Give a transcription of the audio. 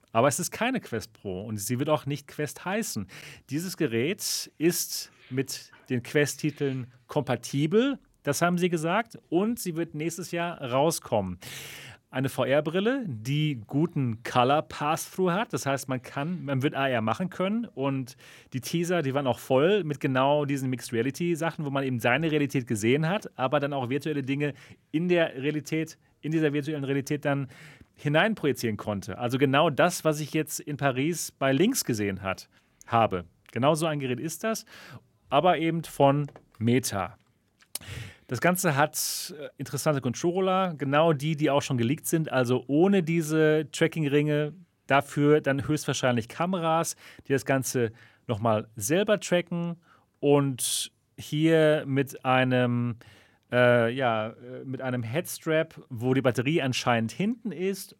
Aber es ist keine Quest Pro und sie wird auch nicht Quest heißen. Dieses Gerät ist mit den Quest-Titeln kompatibel. Das haben sie gesagt. Und sie wird nächstes Jahr rauskommen. Eine VR-Brille, die guten Color Pass-Through hat. Das heißt, man kann, man wird AR machen können und die Teaser, die waren auch voll mit genau diesen Mixed-Reality-Sachen, wo man eben seine Realität gesehen hat, aber dann auch virtuelle Dinge in der Realität, in dieser virtuellen Realität dann hineinprojizieren konnte. Also genau das, was ich jetzt in Paris bei links gesehen hat, habe. Genauso ein Gerät ist das. Aber eben von Meta. Das Ganze hat interessante Controller, genau die, die auch schon geleakt sind, also ohne diese Tracking-Ringe. Dafür dann höchstwahrscheinlich Kameras, die das Ganze nochmal selber tracken. Und hier mit einem, äh, ja, mit einem Headstrap, wo die Batterie anscheinend hinten ist.